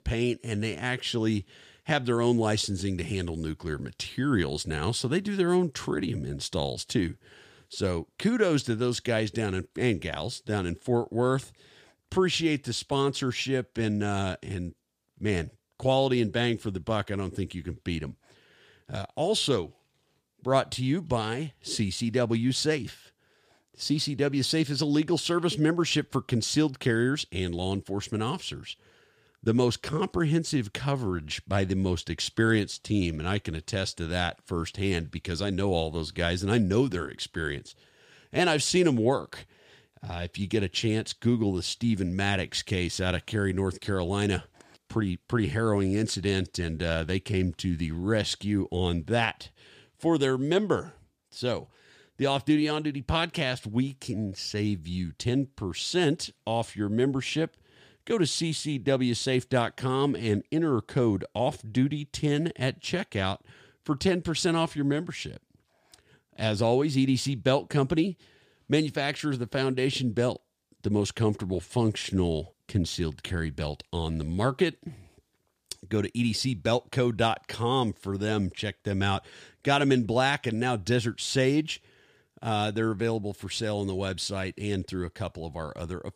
paint and they actually have their own licensing to handle nuclear materials now so they do their own tritium installs too so kudos to those guys down in and gals down in fort worth appreciate the sponsorship and, uh, and man Quality and bang for the buck, I don't think you can beat them. Uh, also brought to you by CCW Safe. CCW Safe is a legal service membership for concealed carriers and law enforcement officers. The most comprehensive coverage by the most experienced team. And I can attest to that firsthand because I know all those guys and I know their experience. And I've seen them work. Uh, if you get a chance, Google the Stephen Maddox case out of Cary, North Carolina. Pretty, pretty harrowing incident. And uh, they came to the rescue on that for their member. So the Off Duty On Duty podcast, we can save you 10% off your membership. Go to ccwsafe.com and enter code Off Duty 10 at checkout for 10% off your membership. As always, EDC Belt Company manufactures the foundation belt, the most comfortable, functional. Concealed carry belt on the market. Go to edcbeltco.com for them. Check them out. Got them in black and now Desert Sage. Uh, they're available for sale on the website and through a couple of our other